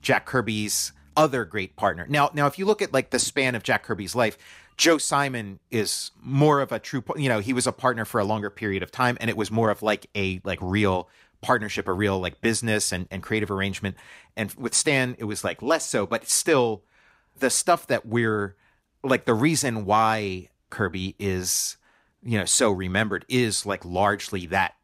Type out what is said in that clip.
Jack Kirby's other great partner. Now, now if you look at like the span of Jack Kirby's life. Joe Simon is more of a true you know he was a partner for a longer period of time and it was more of like a like real partnership a real like business and and creative arrangement and with Stan it was like less so but still the stuff that we're like the reason why Kirby is you know so remembered is like largely that